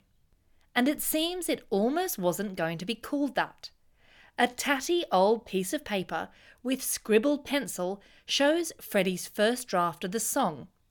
and it seems it almost wasn't going to be called that. A tatty old piece of paper with scribbled pencil shows Freddie's first draft of the song.